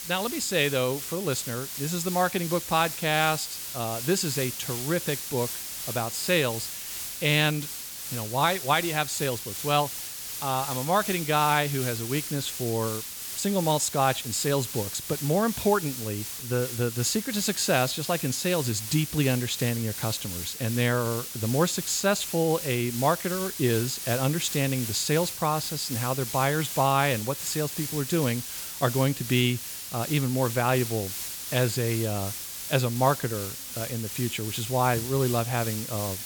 now, let me say though, for the listener, this is the Marketing Book Podcast. Uh, this is a terrific book about sales, and you know why? Why do you have sales books? Well, uh, I'm a marketing guy who has a weakness for. Single malt Scotch and sales books, but more importantly, the, the the secret to success, just like in sales, is deeply understanding your customers. And are, the more successful a marketer is at understanding the sales process and how their buyers buy and what the salespeople are doing, are going to be uh, even more valuable as a uh, as a marketer uh, in the future. Which is why I really love having uh,